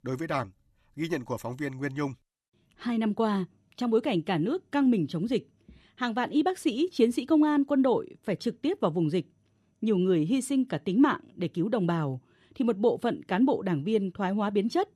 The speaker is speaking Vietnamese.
đối với đảng, ghi nhận của phóng viên Nguyên Nhung. Hai năm qua, trong bối cảnh cả nước căng mình chống dịch, Hàng vạn y bác sĩ, chiến sĩ công an quân đội phải trực tiếp vào vùng dịch, nhiều người hy sinh cả tính mạng để cứu đồng bào thì một bộ phận cán bộ đảng viên thoái hóa biến chất